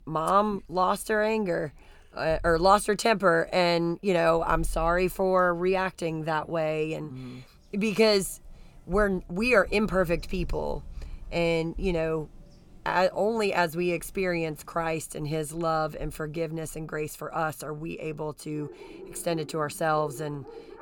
Mom lost her anger or lost her temper and you know i'm sorry for reacting that way and mm-hmm. because we're we are imperfect people and you know only as we experience christ and his love and forgiveness and grace for us are we able to extend it to ourselves and